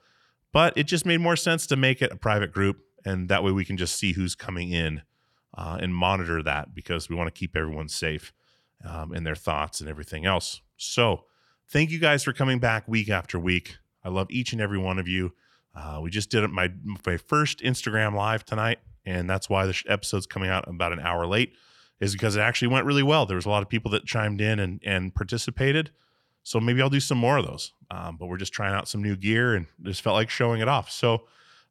But it just made more sense to make it a private group, and that way we can just see who's coming in. Uh, and monitor that because we want to keep everyone safe um, and their thoughts and everything else so thank you guys for coming back week after week i love each and every one of you uh, we just did my, my first instagram live tonight and that's why this episode's coming out about an hour late is because it actually went really well there was a lot of people that chimed in and, and participated so maybe i'll do some more of those um, but we're just trying out some new gear and just felt like showing it off so